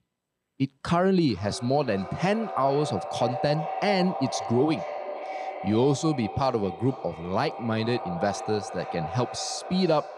It currently has more than 10 hours of content and it's growing. You'll also be part of a group of like minded investors that can help speed up